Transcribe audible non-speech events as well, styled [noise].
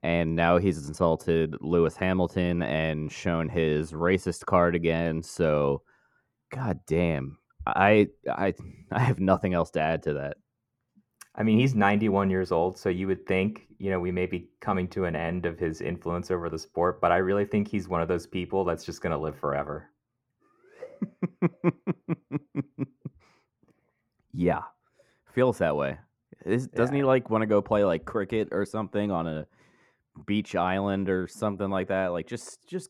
and now he's insulted lewis hamilton and shown his racist card again so god damn i i i have nothing else to add to that I mean, he's 91 years old, so you would think, you know, we may be coming to an end of his influence over the sport. But I really think he's one of those people that's just going to live forever. [laughs] yeah, feels that way. Yeah. Doesn't he like want to go play like cricket or something on a beach island or something like that? Like just, just